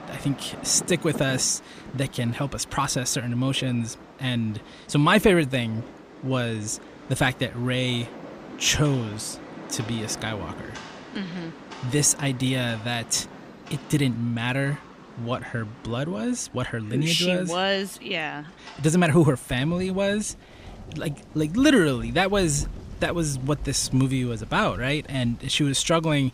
I think stick with us, that can help us process certain emotions. And so, my favorite thing. Was the fact that Rey chose to be a Skywalker? Mm-hmm. This idea that it didn't matter what her blood was, what her lineage who she was. She was, yeah. It doesn't matter who her family was. Like, like literally, that was that was what this movie was about, right? And she was struggling